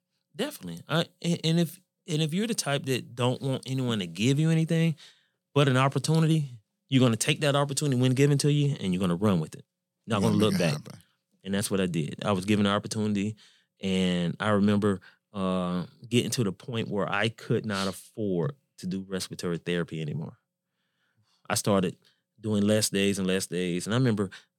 definitely I, and if and if you're the type that don't want anyone to give you anything but an opportunity you're gonna take that opportunity when given to you, and you're gonna run with it. You're Not yeah, going to look gonna look back. Happen. And that's what I did. I was given the opportunity, and I remember uh, getting to the point where I could not afford to do respiratory therapy anymore. I started doing less days and less days. And I remember